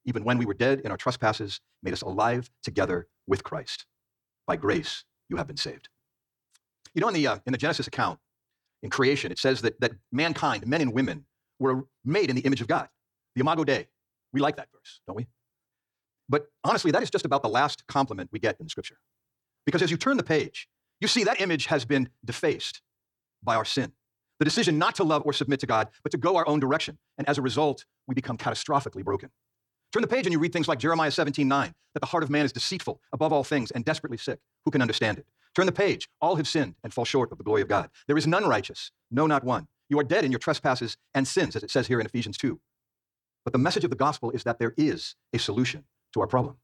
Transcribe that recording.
even when we were dead in our trespasses, made us alive together with Christ. By grace you have been saved. You know, in the, uh, in the Genesis account, in creation, it says that, that mankind, men and women, were made in the image of God, the Imago Dei. We like that verse, don't we? But honestly, that is just about the last compliment we get in the scripture. Because as you turn the page, you see that image has been defaced by our sin the decision not to love or submit to god but to go our own direction and as a result we become catastrophically broken turn the page and you read things like jeremiah 17:9 that the heart of man is deceitful above all things and desperately sick who can understand it turn the page all have sinned and fall short of the glory of God. There is none righteous, no, not one. You are dead in your trespasses and sins, as it says here in Ephesians 2. But the message of the gospel is that there is a solution to our problem.